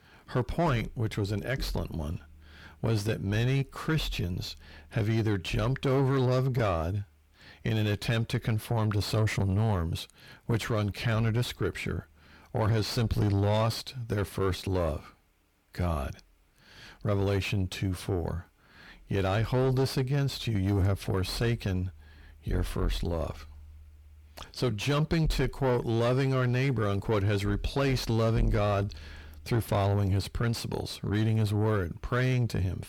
Her point, which was an excellent one, was that many Christians have either jumped over love God in an attempt to conform to social norms which run counter to Scripture, or have simply lost their first love, God. Revelation 2 4. Yet I hold this against you. You have forsaken your first love. So, jumping to, quote, loving our neighbor, unquote, has replaced loving God through following his principles, reading his word, praying to him,